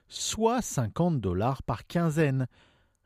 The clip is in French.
soit 50 dollars par quinzaine.